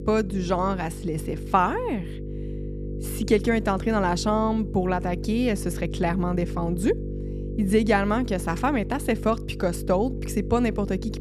pas du genre à se laisser faire. Si quelqu'un est entré dans la chambre pour l'attaquer, elle se serait clairement défendue. Il dit également que sa femme est assez forte puis costaud, puis que ce pas n'importe qui